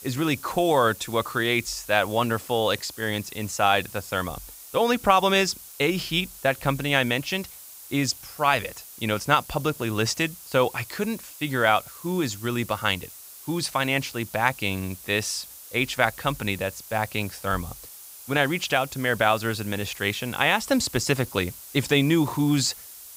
is really core to what creates that wonderful experience inside the therma the only problem is aheat that company i mentioned is private you know it's not publicly listed so i couldn't figure out who is really behind it who's financially backing this hvac company that's backing therma when I reached out to Mayor Bowser's administration, I asked them specifically if they knew who's